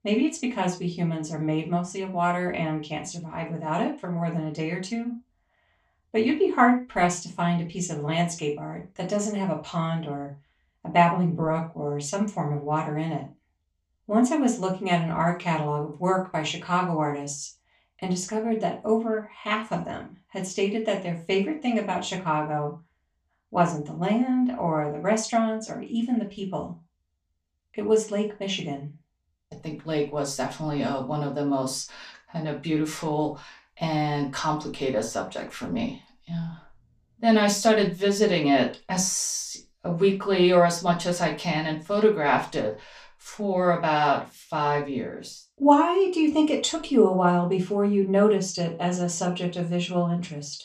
Maybe it's because we humans are made mostly of water and can't survive without it for more than a day or two. But you'd be hard pressed to find a piece of landscape art that doesn't have a pond or a babbling brook or some form of water in it. Once I was looking at an art catalog of work by Chicago artists and discovered that over half of them had stated that their favorite thing about Chicago wasn't the land or the restaurants or even the people, it was Lake Michigan. I think Lake was definitely uh, one of the most kind of beautiful and complicated subject for me. Yeah. Then I started visiting it as uh, weekly or as much as I can and photographed it for about five years. Why do you think it took you a while before you noticed it as a subject of visual interest?